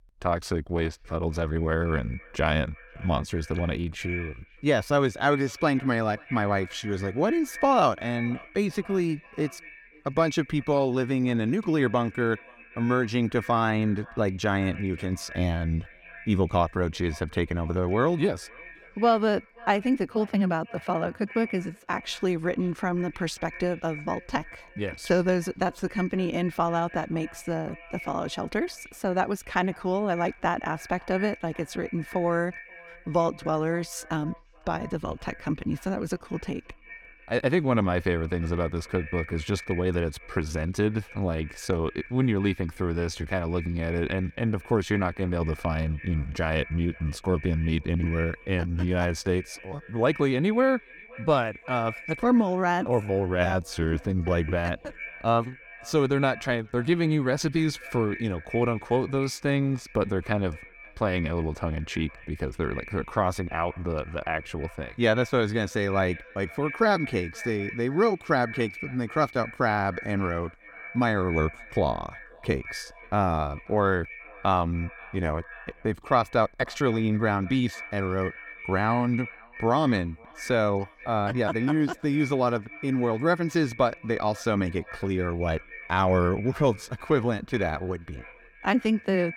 toxic waste puddles everywhere and giant monsters that wanna eat you and- Yes, yeah, so I was I would explain to my like my wife, she was like, What is Fallout? and basically it's a bunch of people living in a nuclear bunker emerging to find like giant mutants and evil cockroaches have taken over the world. Yes. Well the I think the cool thing about the Fallout Cookbook is it's actually written from the perspective of Vault Tech. Yes. So those, that's the company in Fallout that makes the the Fallout shelters. So that was kind of cool. I like that aspect of it. Like it's written for vault dwellers um, by the Vault Tech company. So that was a cool take. I think one of my favorite things about this cookbook is just the way that it's presented. Like, so it, when you're leafing through this, you're kind of looking at it, and, and of course you're not going to be able to find you know, giant mutant scorpion meat anywhere in the United States, or likely anywhere, but, uh, but or th- mole rats. or mole rats yeah. or things like that. um, so they're not trying; they're giving you recipes for you know, quote unquote, those things, but they're kind of playing a little tongue in cheek because they're like they're crossing out the the actual thing. Yeah, that's what I was gonna say. Like like for crab cakes, they they wrote crab cakes, but then they crossed out crab and wrote Meyerler Claw cakes. Uh or um, you know, it, they've crossed out extra lean ground beef and wrote ground brahmin. So uh yeah, they use they use a lot of in world references, but they also make it clear what our world's equivalent to that would be. I think the